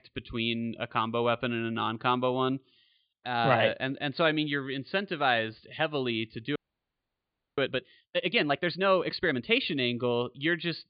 between a combo weapon and a non combo one uh right. and, and so i mean you're incentivized heavily to do it but a- again like there's no experimentation angle you're just